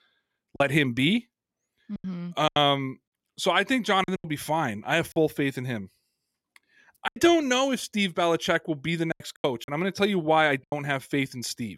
let him be. Mm-hmm. Um, so I think Jonathan will be fine. I have full faith in him. I don't know if Steve Belichick will be the next coach, and I'm going to tell you why I don't have faith in